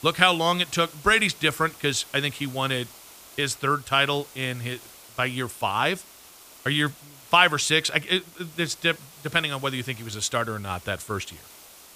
look how long it took brady's different because i think he wanted his third title in his by year five or year five or six I, it, it's de- depending on whether you think he was a starter or not that first year